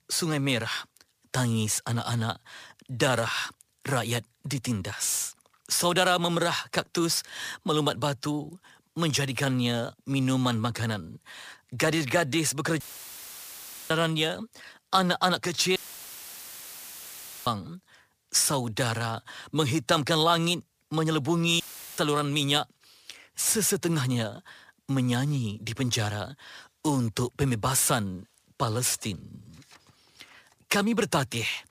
sungai merah, tangis anak-anak, darah rakyat ditindas. Saudara memerah kaktus, melumat batu, menjadikannya minuman makanan. Gadis-gadis bekerja darannya, anak-anak kecil senapang. Saudara menghitamkan langit, menyelubungi saluran minyak, sesetengahnya menyanyi di penjara untuk pembebasan Palestin. Kami bertatih